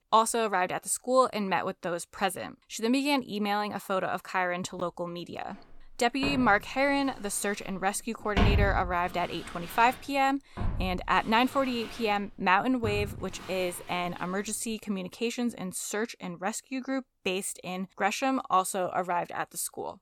also arrived at the school and met with those present. She then began emailing a photo of Kyron to local media. Deputy Mark Heron, the search and rescue coordinator, arrived at 8.25 p.m. And at 9.48 p.m., Mountain Wave, which is an emergency communications and search and rescue group based in Gresham, also arrived at the school.